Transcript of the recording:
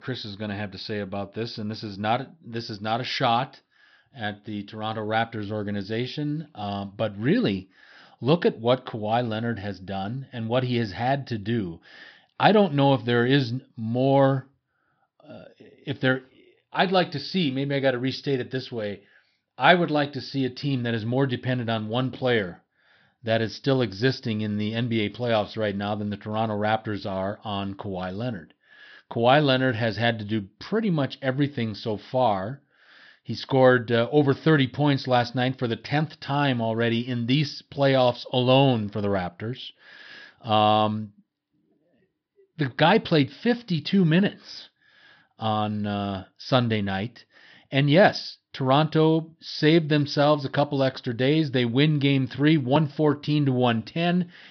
Chris is going to have to say about this. And this is not this is not a shot. At the Toronto Raptors organization, uh, but really, look at what Kawhi Leonard has done and what he has had to do. I don't know if there is more. Uh, if there, I'd like to see. Maybe I got to restate it this way. I would like to see a team that is more dependent on one player that is still existing in the NBA playoffs right now than the Toronto Raptors are on Kawhi Leonard. Kawhi Leonard has had to do pretty much everything so far. He scored uh, over thirty points last night for the tenth time already in these playoffs alone for the Raptors. Um, the guy played fifty-two minutes on uh, Sunday night, and yes, Toronto saved themselves a couple extra days. They win Game Three, one fourteen to one ten,